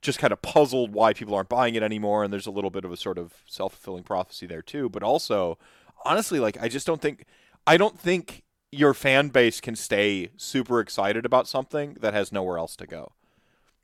just kind of puzzled why people aren't buying it anymore and there's a little bit of a sort of self-fulfilling prophecy there too but also honestly like i just don't think I don't think your fan base can stay super excited about something that has nowhere else to go.